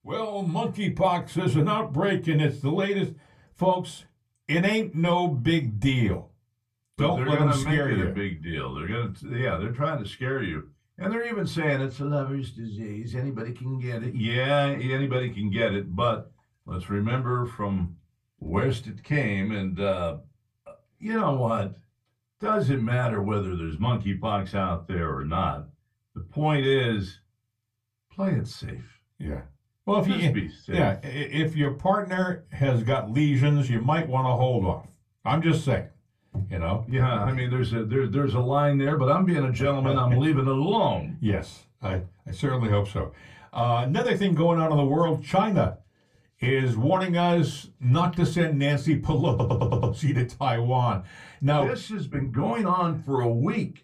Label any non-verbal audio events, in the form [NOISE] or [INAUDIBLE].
well, monkeypox is an outbreak and it's the latest. Folks, it ain't no big deal. Don't they're let them make scare it you. A big deal. They're gonna, yeah. They're trying to scare you, and they're even saying it's a lover's disease. Anybody can get it. Yeah, anybody can get it. But let's remember from where it came, and uh, you know what? Doesn't matter whether there's monkeypox out there or not. The point is, play it safe. Yeah. Well, if just you, be safe. yeah, if your partner has got lesions, you might want to hold off. I'm just saying. You know, yeah. I mean, there's a there's there's a line there, but I'm being a gentleman. I'm leaving it alone. [LAUGHS] yes, I I certainly hope so. Uh, another thing going on in the world: China is warning us not to send Nancy Pelosi to Taiwan. Now this has been going on for a week.